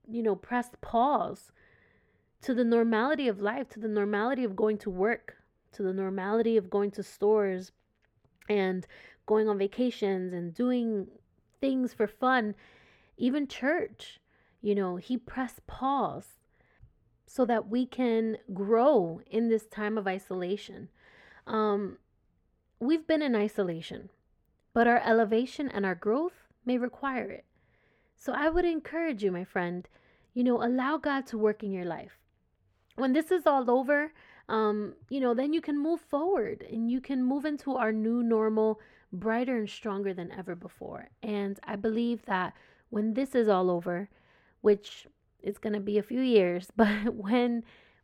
you know, pressed pause to the normality of life, to the normality of going to work, to the normality of going to stores and going on vacations and doing things for fun, even church. You know, he pressed pause so that we can grow in this time of isolation. Um, we've been in isolation, but our elevation and our growth may require it. So I would encourage you, my friend, you know, allow God to work in your life. When this is all over, um, you know, then you can move forward and you can move into our new normal brighter and stronger than ever before. And I believe that when this is all over, which it's gonna be a few years but when